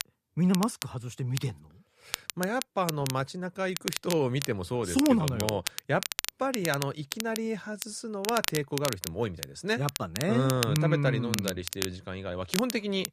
みんなマスク外して見てにの、まあ、やっぱあの街中行く人を見てもそうですけどもそうなのよやっやっぱりあのいきなり外すのは抵抗がある人も多いみたいですね。やっぱね、うん。食べたり飲んだりしている時間以外は基本的に